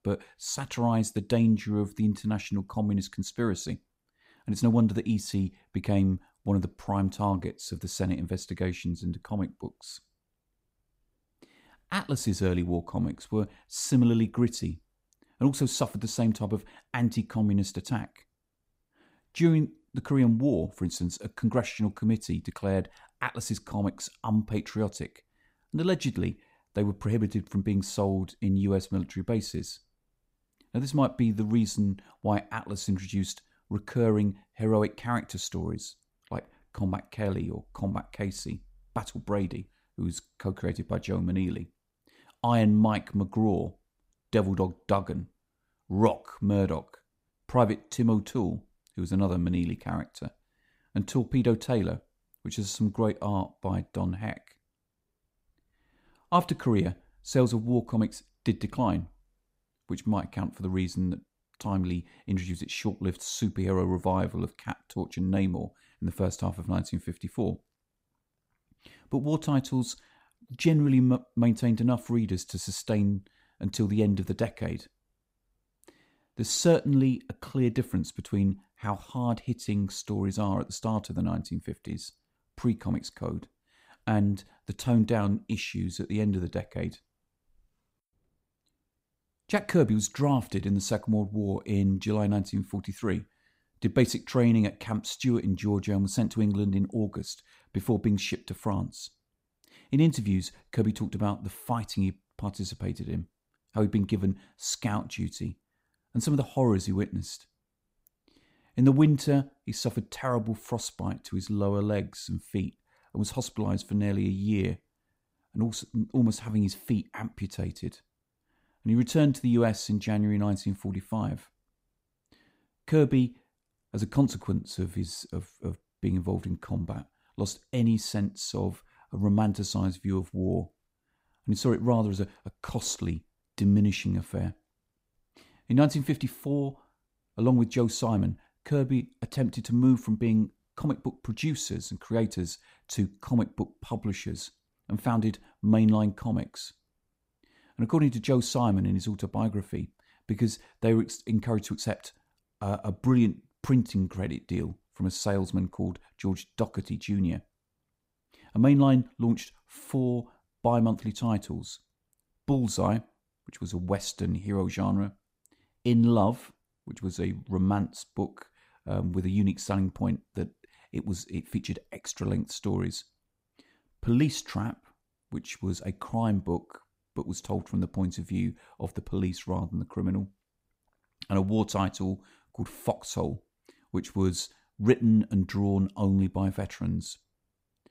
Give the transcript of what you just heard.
but satirized the danger of the international communist conspiracy. And it's no wonder that EC became one of the prime targets of the Senate investigations into comic books. Atlas's early war comics were similarly gritty and also suffered the same type of anti communist attack. During the Korean War, for instance, a congressional committee declared Atlas's comics unpatriotic and allegedly they were prohibited from being sold in US military bases. Now, this might be the reason why Atlas introduced recurring heroic character stories. Combat Kelly or Combat Casey, Battle Brady, who was co-created by Joe Manili, Iron Mike McGraw, Devil Dog Duggan, Rock Murdoch, Private Tim O'Toole, who was another Manili character, and Torpedo Taylor, which is some great art by Don Heck. After Korea, sales of war comics did decline, which might count for the reason that Timely introduced its short lived superhero revival of Cat, Torch, and Namor in the first half of 1954. But war titles generally maintained enough readers to sustain until the end of the decade. There's certainly a clear difference between how hard hitting stories are at the start of the 1950s, pre comics code, and the toned down issues at the end of the decade. Jack Kirby was drafted in the Second World War in July 1943, did basic training at Camp Stewart in Georgia and was sent to England in August before being shipped to France. In interviews, Kirby talked about the fighting he participated in, how he'd been given scout duty, and some of the horrors he witnessed. in the winter, he suffered terrible frostbite to his lower legs and feet and was hospitalized for nearly a year, and also, almost having his feet amputated. And he returned to the U.S. in January 1945. Kirby, as a consequence of his of, of being involved in combat, lost any sense of a romanticized view of war, and he saw it rather as a, a costly, diminishing affair. In 1954, along with Joe Simon, Kirby attempted to move from being comic book producers and creators to comic book publishers, and founded Mainline Comics. And according to Joe Simon in his autobiography, because they were ex- encouraged to accept uh, a brilliant printing credit deal from a salesman called George Doherty Jr., a mainline launched four bi monthly titles Bullseye, which was a Western hero genre, In Love, which was a romance book um, with a unique selling point that it was it featured extra length stories, Police Trap, which was a crime book. But was told from the point of view of the police rather than the criminal, and a war title called Foxhole, which was written and drawn only by veterans.